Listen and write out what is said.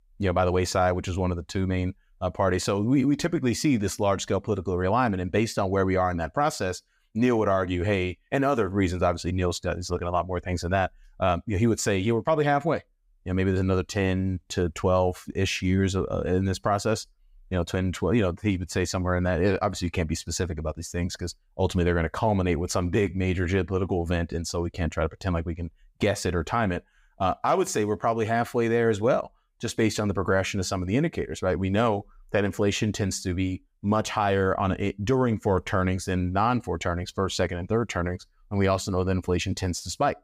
know, by the wayside, which is one of the two main uh, parties. so we, we typically see this large-scale political realignment, and based on where we are in that process, neil would argue, hey, and other reasons, obviously Neil is looking at a lot more things than that, um, you know, he would say, he we're probably halfway. you know, maybe there's another 10 to 12-ish years of, uh, in this process. You know, 12, You know, he would say somewhere in that. It, obviously, you can't be specific about these things because ultimately they're going to culminate with some big, major geopolitical event, and so we can't try to pretend like we can guess it or time it. Uh, I would say we're probably halfway there as well, just based on the progression of some of the indicators. Right? We know that inflation tends to be much higher on a, during four turnings than non-four turnings, first, second, and third turnings, and we also know that inflation tends to spike